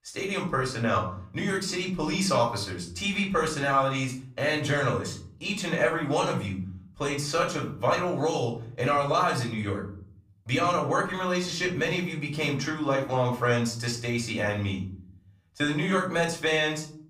stadium personnel, New York City police officers, TV personalities, and journalists. Each and every one of you played such a vital role in our lives in New York. Beyond a working relationship, many of you became true lifelong friends to Stacy and me. To the New York Mets fans,